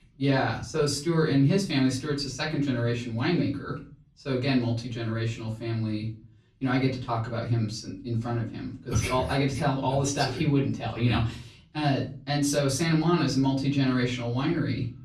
Yeah. So Stuart and his family. Stuart's a second generation winemaker. So again, multi generational family, you know I get to talk about him in front of him because okay. I get to tell him all the That's stuff sweet. he wouldn't tell, you know. Uh, and so Santa Monica is a multi generational winery,